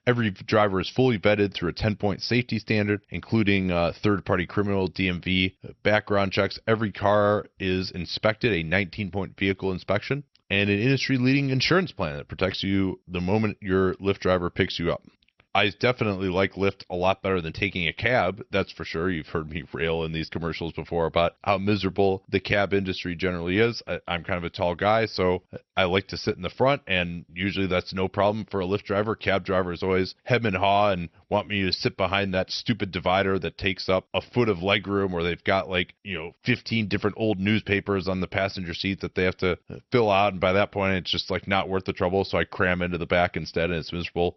every driver is fully vetted through a ten-point safety standard, including uh, third-party criminal, DMV background checks. Every car is inspected. A 19 point vehicle inspection and an industry leading insurance plan that protects you the moment your Lyft driver picks you up. I definitely like Lyft a lot better than taking a cab. That's for sure. You've heard me rail in these commercials before about how miserable the cab industry generally is. I, I'm kind of a tall guy, so I like to sit in the front, and usually that's no problem for a Lyft driver. Cab drivers always hem and haw and want me to sit behind that stupid divider that takes up a foot of leg room, where they've got like you know 15 different old newspapers on the passenger seat that they have to fill out, and by that point it's just like not worth the trouble. So I cram into the back instead, and it's miserable.